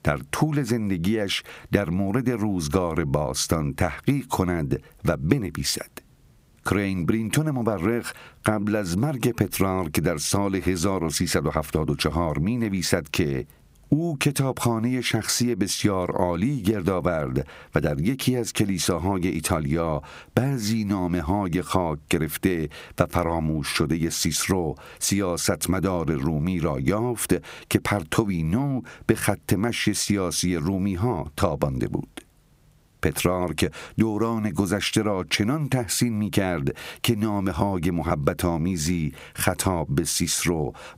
در طول زندگیش در مورد روزگار باستان تحقیق کند و بنویسد. کرین برینتون مورخ قبل از مرگ پترارک در سال 1374 می نویسد که او کتابخانه شخصی بسیار عالی گرداورد و در یکی از کلیساهای ایتالیا بعضی نامه های خاک گرفته و فراموش شده سیسرو سیاستمدار رومی را یافت که پرتوی نو به خط مش سیاسی رومی ها تابنده بود. پترارک دوران گذشته را چنان تحسین می کرد که نامه های محبت آمیزی خطاب به سیسرو